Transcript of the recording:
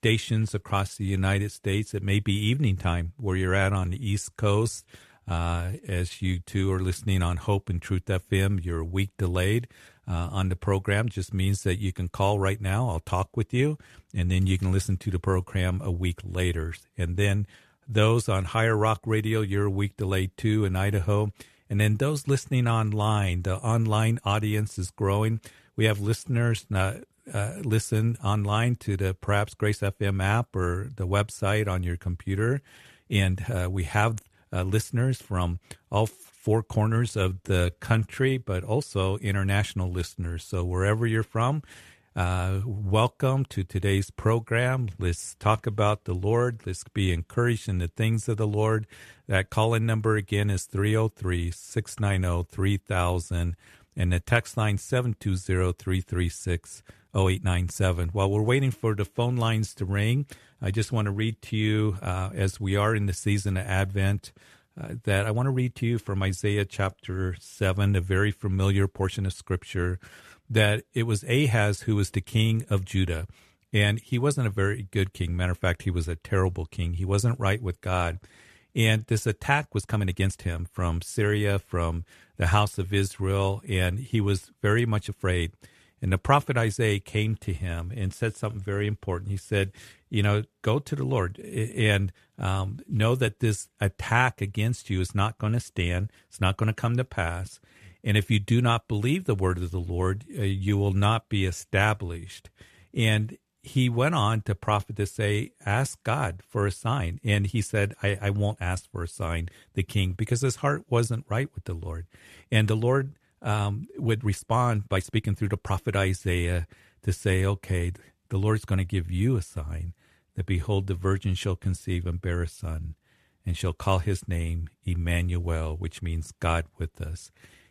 across the United States. It may be evening time where you're at on the East Coast, uh, as you too, are listening on Hope and Truth FM. You're a week delayed uh, on the program. Just means that you can call right now. I'll talk with you, and then you can listen to the program a week later. And then those on Higher Rock Radio, you're a week delayed too in Idaho. And then those listening online, the online audience is growing. We have listeners not. Uh, listen online to the perhaps Grace FM app or the website on your computer. And, uh, we have, uh, listeners from all f- four corners of the country, but also international listeners. So wherever you're from, uh, welcome to today's program. Let's talk about the Lord. Let's be encouraged in the things of the Lord. That call number again is 303-690-3000 and the text line 720 Oh eight nine seven. While we're waiting for the phone lines to ring, I just want to read to you uh, as we are in the season of Advent. Uh, that I want to read to you from Isaiah chapter seven, a very familiar portion of scripture. That it was Ahaz who was the king of Judah, and he wasn't a very good king. Matter of fact, he was a terrible king. He wasn't right with God, and this attack was coming against him from Syria, from the house of Israel, and he was very much afraid and the prophet isaiah came to him and said something very important he said you know go to the lord and um, know that this attack against you is not going to stand it's not going to come to pass and if you do not believe the word of the lord you will not be established and he went on to prophet to say ask god for a sign and he said i, I won't ask for a sign the king because his heart wasn't right with the lord and the lord um, would respond by speaking through the prophet Isaiah to say, "Okay, the Lord's going to give you a sign. That behold, the virgin shall conceive and bear a son, and shall call his name Emmanuel, which means God with us."